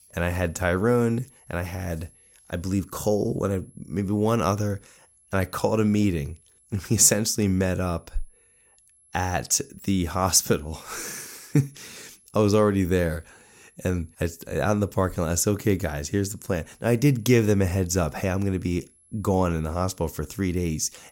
and I had Tyrone, and I had, I believe, Cole, and maybe one other. And I called a meeting, and we essentially met up at the hospital. I was already there and I, I out in the parking lot. I said, okay, guys, here's the plan. Now I did give them a heads up. Hey, I'm gonna be gone in the hospital for three days